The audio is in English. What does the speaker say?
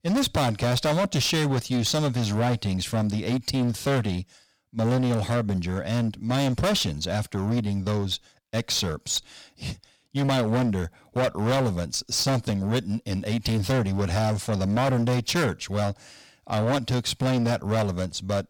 In this podcast, I want to share with you some of his writings from the 1830 Millennial Harbinger and my impressions after reading those excerpts. You might wonder what relevance something written in 1830 would have for the modern day church. Well, I want to explain that relevance, but